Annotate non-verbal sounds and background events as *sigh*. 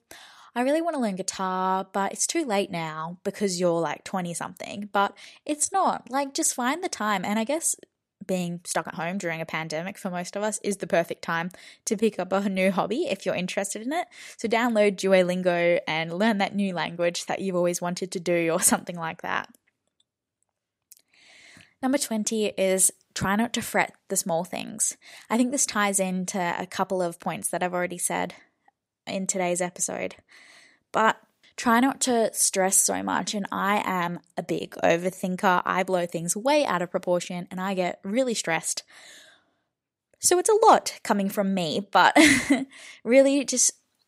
I really want to learn guitar, but it's too late now because you're like 20 something, but it's not. Like, just find the time, and I guess being stuck at home during a pandemic for most of us is the perfect time to pick up a new hobby if you're interested in it so download Duolingo and learn that new language that you've always wanted to do or something like that number 20 is try not to fret the small things i think this ties into a couple of points that i've already said in today's episode but Try not to stress so much. And I am a big overthinker. I blow things way out of proportion and I get really stressed. So it's a lot coming from me, but *laughs* really just